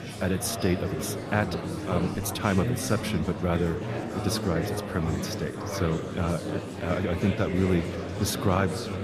at its state of its at um, its time of inception but rather it describes its permanent state so uh, I, I think that really describes